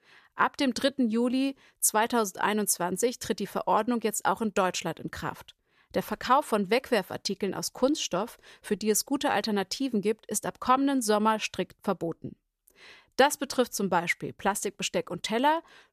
Ab dem 3. Juli 2021 tritt die Verordnung jetzt auch in Deutschland in Kraft. Der Verkauf von Wegwerfartikeln aus Kunststoff, für die es gute Alternativen gibt, ist ab kommenden Sommer strikt verboten. Das betrifft zum Beispiel Plastikbesteck und Teller,